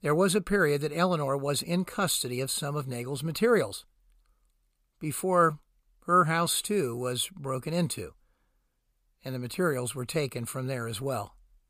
was a period that Eleanor was in custody of some of Nagel's materials before her house, too, was broken into. And the materials were taken from there as well.